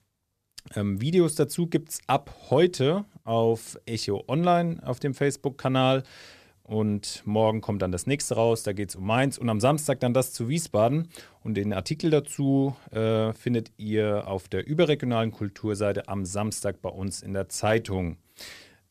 Ähm, Videos dazu gibt es ab heute auf Echo Online auf dem Facebook-Kanal. Und morgen kommt dann das nächste raus, da geht es um Mainz und am Samstag dann das zu Wiesbaden. Und den Artikel dazu äh, findet ihr auf der überregionalen Kulturseite am Samstag bei uns in der Zeitung.